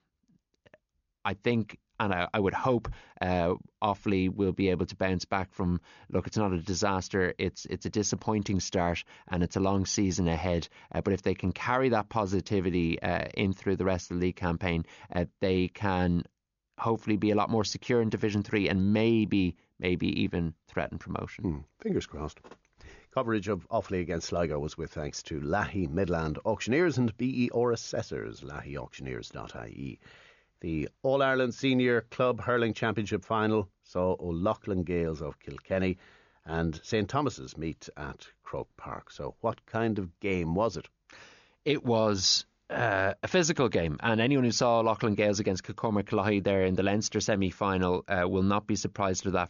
I think and I, I would hope uh, Offaly will be able to bounce back from look it's not a disaster it's it's a disappointing start and it's a long season ahead uh, but if they can carry that positivity uh, in through the rest of the league campaign uh, they can hopefully be a lot more secure in division 3 and maybe maybe even threaten promotion hmm. fingers crossed coverage of Offaly against Sligo was with thanks to Lahi Midland Auctioneers and BEOR Assessors lahiauctioneers.ie the All Ireland Senior Club Hurling Championship final saw so O'Loughlin Gales of Kilkenny and St Thomas's meet at Croke Park. So, what kind of game was it? It was. Uh, a physical game. And anyone who saw Lachlan Gales against Kakoma Kalahi there in the Leinster semi final uh, will not be surprised with that